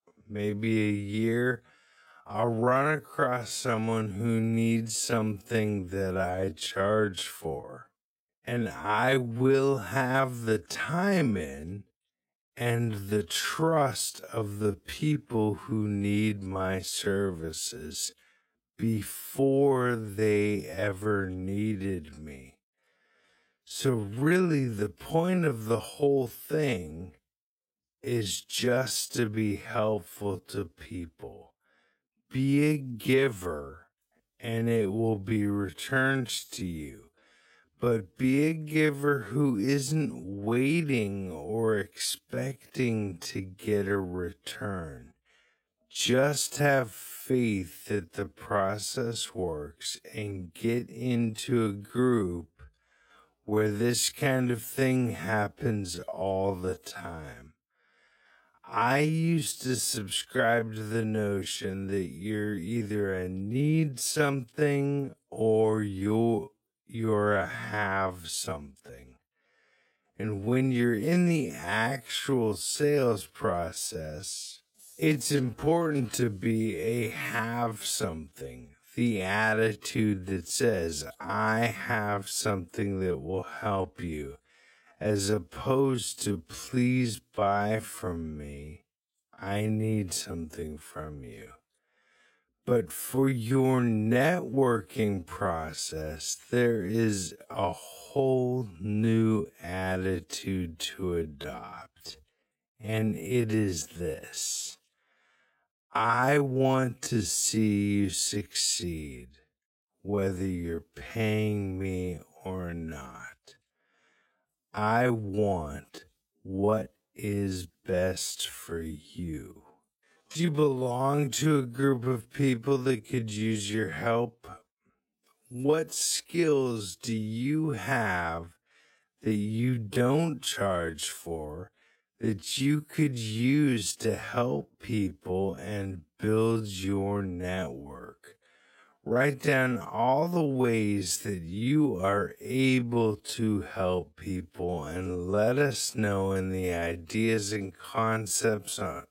maybe a year, I'll run across someone who needs something that I charge for. And I will have the time in and the trust of the people who need my services before they ever needed me. So, really, the point of the whole thing is just to be helpful to people. Be a giver and it will be returned to you, but be a giver who isn't waiting or expecting to get a return. Just have faith that the process works and get into a group where this kind of thing happens all the time. I used to subscribe to the notion that you're either a need something or you're, you're a have something. And when you're in the actual sales process, it's important to be a have something, the attitude that says, I have something that will help you, as opposed to please buy from me, I need something from you. But for your networking process, there is a whole new attitude to adopt, and it is this. I want to see you succeed, whether you're paying me or not. I want what is best for you. Do you belong to a group of people that could use your help? What skills do you have? That you don't charge for that you could use to help people and build your network. Write down all the ways that you are able to help people and let us know in the ideas and concepts